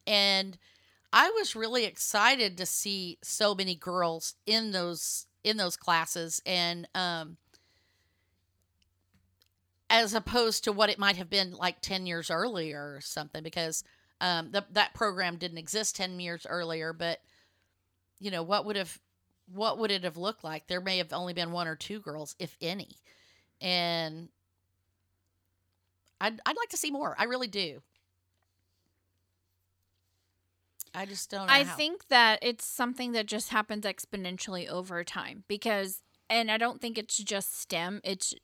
and i was really excited to see so many girls in those in those classes and um as opposed to what it might have been like ten years earlier or something, because um, the, that program didn't exist ten years earlier. But you know, what would have, what would it have looked like? There may have only been one or two girls, if any. And I'd, I'd like to see more. I really do. I just don't. know I how. think that it's something that just happens exponentially over time, because, and I don't think it's just STEM. It's